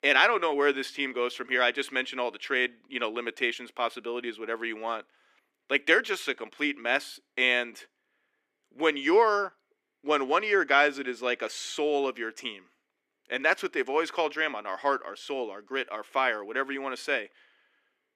And I don't know where this team goes from here. I just mentioned all the trade, you know, limitations, possibilities, whatever you want. Like they're just a complete mess and when you're when one of your guys that is like a soul of your team and that's what they've always called drama: our heart, our soul, our grit, our fire, whatever you want to say.